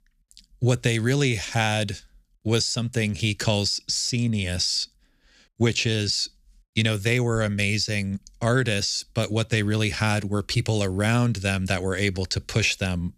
what they really had was something he calls senius, which is, you know, they were amazing artists, but what they really had were people around them that were able to push them,